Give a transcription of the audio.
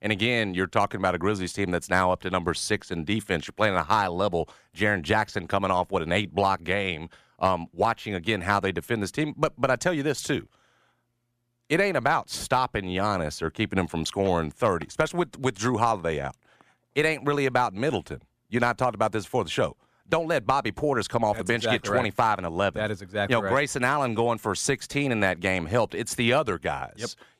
And again, you're talking about a Grizzlies team that's now up to number six in defense. You're playing at a high level. Jaron Jackson coming off with an eight-block game, um, watching again how they defend this team. But, but I tell you this, too. It ain't about stopping Giannis or keeping him from scoring thirty, especially with with Drew Holiday out. It ain't really about Middleton. You and I talked about this before the show. Don't let Bobby Porter's come off That's the bench exactly get right. twenty five and eleven. That is exactly right. You know, right. Grayson Allen going for sixteen in that game helped. It's the other guys. Yep.